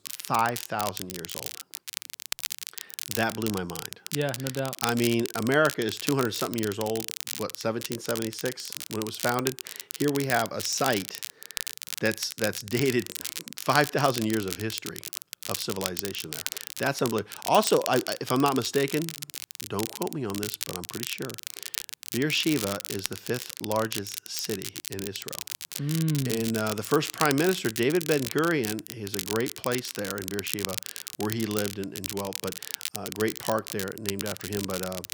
5,000 years old. That blew my mind. Yeah, no doubt. I mean, America is 200 something years old, what, 1776 when it was founded? Here we have a site that's, that's dated 5,000 years of history of civilization there. That's unbelievable. Also, I, if I'm not mistaken, don't quote me on this but i'm pretty sure beersheba is the fifth largest city in israel mm. and uh, the first prime minister david ben-gurion is a great place there in beersheba where he lived and, and dwelt but a uh, great park there named after him but uh,